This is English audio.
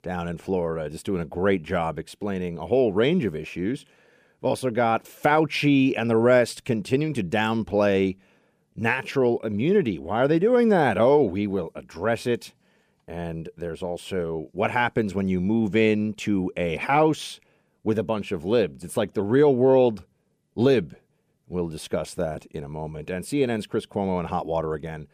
down in Florida just doing a great job explaining a whole range of issues. We've also got Fauci and the rest continuing to downplay natural immunity. Why are they doing that? Oh, we will address it. And there's also what happens when you move into a house with a bunch of libs. It's like the real world lib. We'll discuss that in a moment. And CNN's Chris Cuomo in hot water again.